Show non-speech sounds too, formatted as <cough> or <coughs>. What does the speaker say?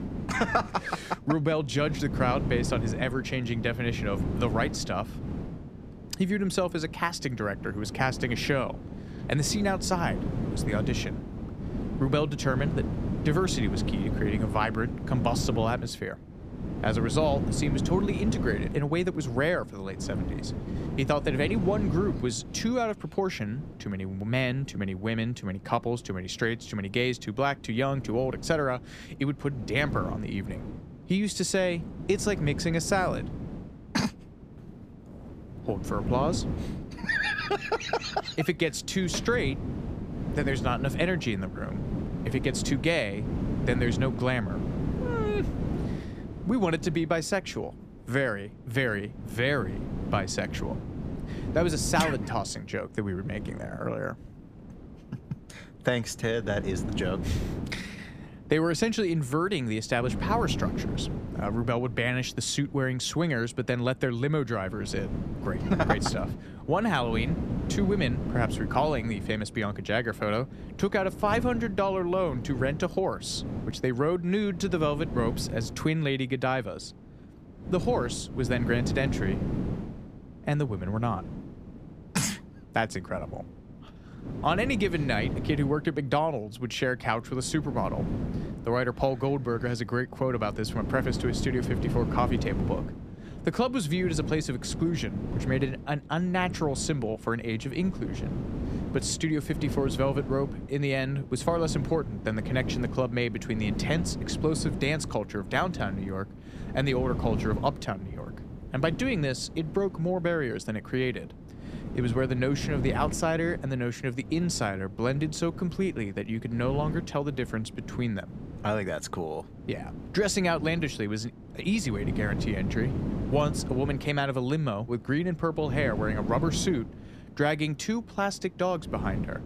<laughs> Rubel judged the crowd based on his ever changing definition of the right stuff. He viewed himself as a casting director who was casting a show, and the scene outside was the audition. Rubel determined that diversity was key to creating a vibrant, combustible atmosphere. As a result, the scene was totally integrated in a way that was rare for the late 70s. He thought that if any one group was too out of proportion—too many men, too many women, too many couples, too many straights, too many gays, too black, too young, too old, etc.—it would put damper on the evening. He used to say, "It's like mixing a salad." <coughs> Hold for applause. <laughs> if it gets too straight, then there's not enough energy in the room. If it gets too gay, then there's no glamour we want it to be bisexual very very very bisexual that was a salad tossing <laughs> joke that we were making there earlier thanks ted that is the joke. they were essentially inverting the established power structures uh, rubel would banish the suit wearing swingers but then let their limo drivers in great great <laughs> stuff one halloween two women perhaps recalling the famous bianca jagger photo took out a five hundred dollar loan to rent a horse. Which they rode nude to the velvet ropes as twin lady Godivas. The horse was then granted entry, and the women were not. <laughs> That's incredible. On any given night, a kid who worked at McDonald's would share a couch with a supermodel. The writer Paul Goldberger has a great quote about this from a preface to his Studio 54 coffee table book. The club was viewed as a place of exclusion, which made it an unnatural symbol for an age of inclusion. But Studio 54's velvet rope, in the end, was far less important than the connection the club made between the intense, explosive dance culture of downtown New York and the older culture of uptown New York. And by doing this, it broke more barriers than it created. It was where the notion of the outsider and the notion of the insider blended so completely that you could no longer tell the difference between them. I think that's cool. Yeah. Dressing outlandishly was an easy way to guarantee entry. Once a woman came out of a limo with green and purple hair, wearing a rubber suit, dragging two plastic dogs behind her,